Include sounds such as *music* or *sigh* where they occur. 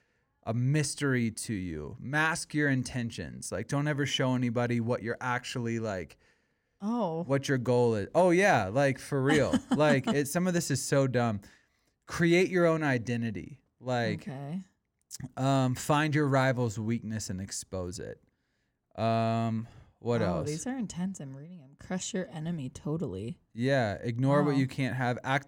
a mystery to you. Mask your intentions. Like don't ever show anybody what you're actually like oh. what your goal is oh yeah like for real *laughs* like it, some of this is so dumb create your own identity like okay. um find your rival's weakness and expose it um what wow, else these are intense i'm reading them crush your enemy totally yeah ignore wow. what you can't have